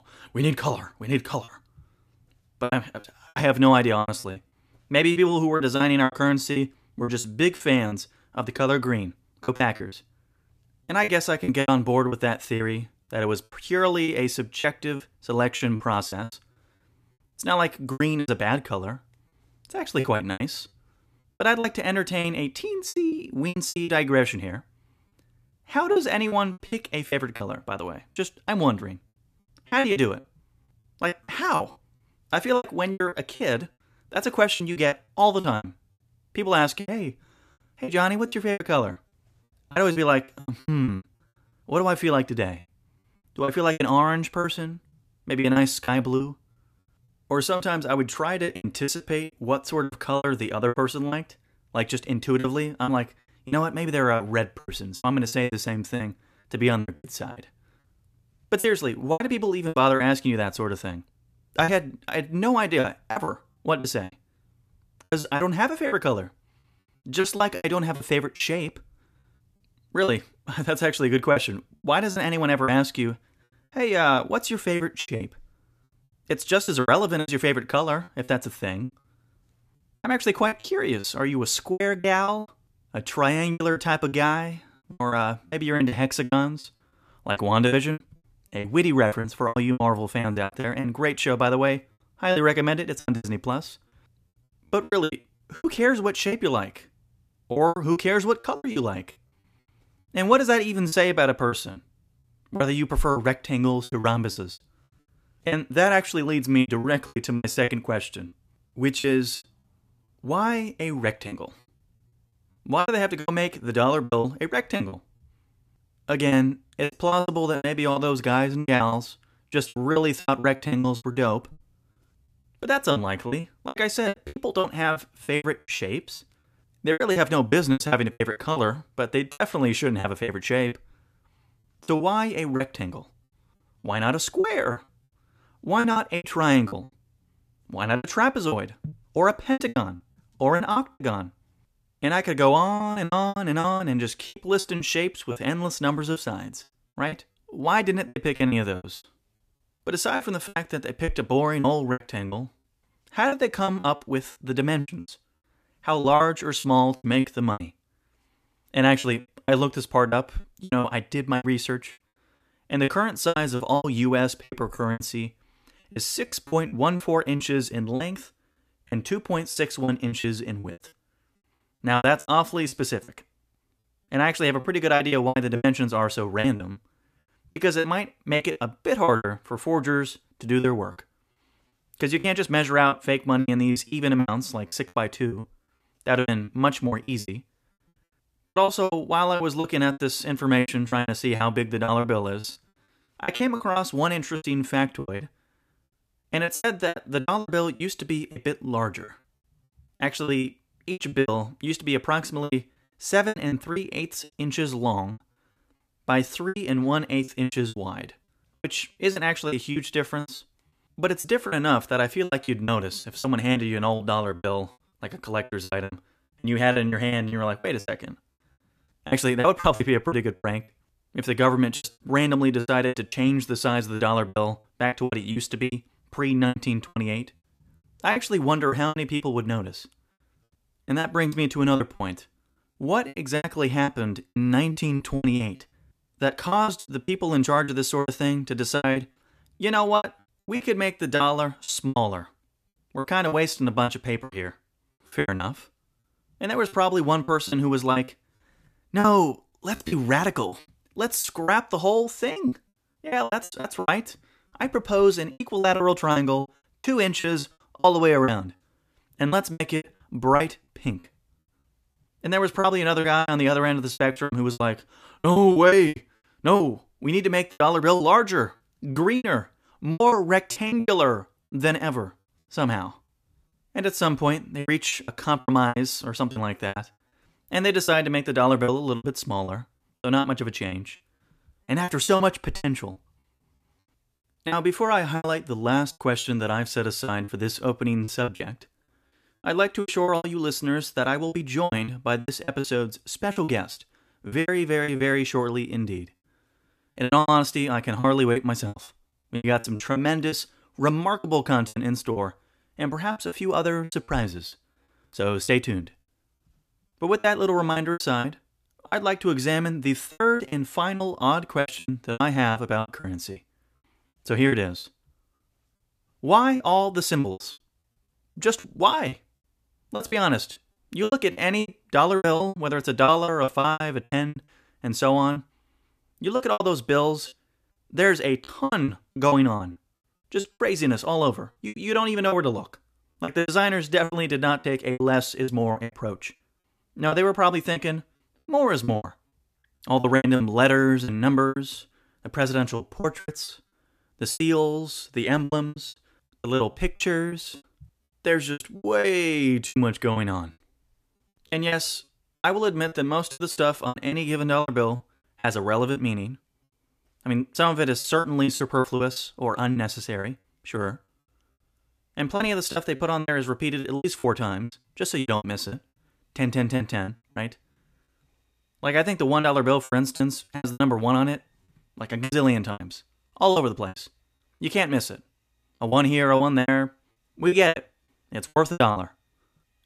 We need color. We need color. But I'm, I have no idea, honestly. Maybe people who were designing our currency were just big fans of the color green. Go Packers. And I guess I can get on board with that theory that it was purely a subjective selection process. It's not like green is a bad color, it's actually quite nice. But I'd like to entertain a teensy weensy digression here. How does anyone pick a favorite color, by the way? Just, I'm wondering. How do you do it? Like, how? I feel like when you're a kid, that's a question you get all the time. People ask you, hey, hey, Johnny, what's your favorite color? I'd always be like, oh, hmm, what do I feel like today? Do I feel like an orange person? Maybe a nice sky blue? Or sometimes I would try to anticipate what sort of color the other person liked, like just intuitively. I'm like, you know what? Maybe they're a red person, so I'm going to say the same thing to be on their good side. But seriously, why do people even bother asking you that sort of thing? I had, I had no idea, ever, what to say. Because I don't have a favorite color. Just like I don't have a favorite shape. Really, that's actually a good question. Why doesn't anyone ever ask you, hey, uh, what's your favorite shape? It's just as irrelevant as your favorite color, if that's a thing. I'm actually quite curious. Are you a square gal? A triangular type of guy? Or uh, maybe you're into hexagons? Like WandaVision? a witty reference for all you marvel fans out there and great show by the way highly recommend it it's on disney plus but really who cares what shape you like or who cares what color you like and what does that even say about a person whether you prefer rectangles to rhombuses and that actually leads me directly to my second question which is why a rectangle why do they have to go make the dollar bill a rectangle Again, it's plausible that maybe all those guys and gals just really thought rectangles were dope. But that's unlikely. Like I said, people don't have favorite shapes. They really have no business having a favorite color, but they definitely shouldn't have a favorite shape. So why a rectangle? Why not a square? Why not a triangle? Why not a trapezoid? Or a pentagon? Or an octagon? And I could go on and on and on and just keep listing shapes with endless numbers of sides, right? Why didn't they pick any of those? But aside from the fact that they picked a boring old rectangle, how did they come up with the dimensions? How large or small to make the money? And actually, I looked this part up. You know, I did my research. And the current size of all US paper currency is 6.14 inches in length and 2.61 inches in width. Now that's awfully specific. And I actually have a pretty good idea why the dimensions are so random. Because it might make it a bit harder for forgers to do their work. Because you can't just measure out fake money in these even amounts, like 6x2. That would have been much more easy. But also, while I was looking at this information, trying to see how big the dollar bill is, I came across one interesting factoid. And it said that the dollar bill used to be a bit larger. Actually, each bill used to be approximately seven and 3 inches long, by three and inches wide, which isn't actually a huge difference, but it's different enough that I feel like you'd notice if someone handed you an old dollar bill, like a collector's item, and you had it in your hand, and you were like, "Wait a second. Actually, that would probably be a pretty good prank if the government just randomly decided to change the size of the dollar bill back to what it used to be pre-1928. I actually wonder how many people would notice. And that brings me to another point. What exactly happened in 1928 that caused the people in charge of this sort of thing to decide, you know what, we could make the dollar smaller? We're kind of wasting a bunch of paper here. Fair enough. And there was probably one person who was like, no, let's be radical. Let's scrap the whole thing. Yeah, that's right. I propose an equilateral triangle, two inches all the way around, and let's make it bright. Pink. And there was probably another guy on the other end of the spectrum who was like, No way! No! We need to make the dollar bill larger, greener, more rectangular than ever, somehow. And at some point, they reach a compromise or something like that, and they decide to make the dollar bill a little bit smaller, so not much of a change. And after so much potential. Now, before I highlight the last question that I've set aside for this opening subject, I'd like to assure all you listeners that I will be joined by this episode's special guest very, very, very shortly indeed. And in all honesty, I can hardly wait myself. We got some tremendous, remarkable content in store and perhaps a few other surprises. So stay tuned. But with that little reminder aside, I'd like to examine the third and final odd question that I have about currency. So here it is. Why all the symbols? Just why? Let's be honest, you look at any dollar bill, whether it's a dollar, a five, a ten, and so on, you look at all those bills, there's a ton going on. Just craziness all over. You you don't even know where to look. Like the designers definitely did not take a less is more approach. No, they were probably thinking, more is more. All the random letters and numbers, the presidential portraits, the seals, the emblems, the little pictures there's just way too much going on. and yes, i will admit that most of the stuff on any given dollar bill has a relevant meaning. i mean, some of it is certainly superfluous or unnecessary. sure. and plenty of the stuff they put on there is repeated at least four times, just so you don't miss it. ten, ten, ten, ten, right? like i think the one dollar bill, for instance, has the number one on it like a gazillion times, all over the place. you can't miss it. a one here, a one there. we get it. It's worth a dollar.